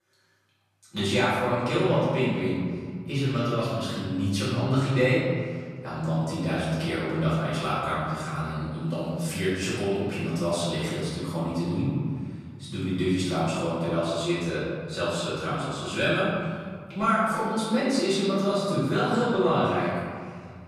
Dus ja, voor een keelbandpenguin is een matras misschien niet zo'n handig idee. Ja, om dan 10.000 keer op een dag naar je slaapkamer te gaan. En om dan 4 seconden op je matras te liggen. Dat is natuurlijk gewoon niet te doen. Ze doen die dutjes trouwens gewoon terwijl ze zitten. Zelfs trouwens als ze zwemmen. Maar voor ons mensen is een matras natuurlijk wel heel belangrijk.